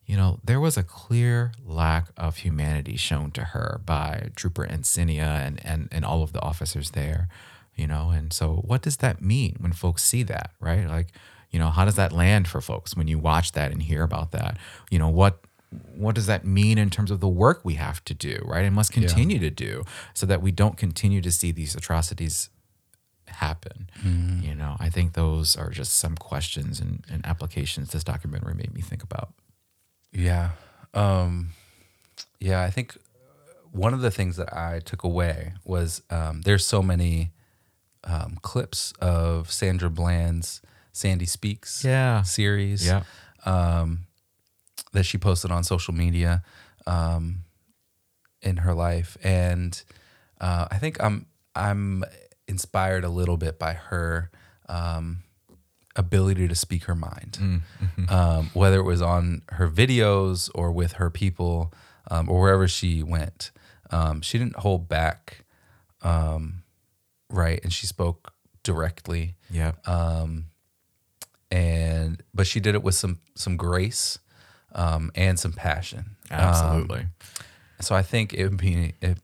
you know, there was a clear lack of humanity shown to her by Trooper Incinia and and and all of the officers there, you know, and so what does that mean when folks see that, right? Like, you know, how does that land for folks when you watch that and hear about that? You know, what what does that mean in terms of the work we have to do, right? And must continue yeah. to do so that we don't continue to see these atrocities happen. Mm-hmm. You know, I think those are just some questions and, and applications this documentary made me think about. Yeah, um, yeah. I think one of the things that I took away was um, there's so many um, clips of Sandra Bland's Sandy Speaks yeah. series yeah. Um, that she posted on social media um, in her life, and uh, I think I'm I'm inspired a little bit by her. Um, Ability to speak her mind, mm-hmm. um, whether it was on her videos or with her people, um, or wherever she went, um, she didn't hold back, um, right? And she spoke directly, yeah. Um, and but she did it with some some grace um, and some passion, absolutely. Um, so I think it'd be, it would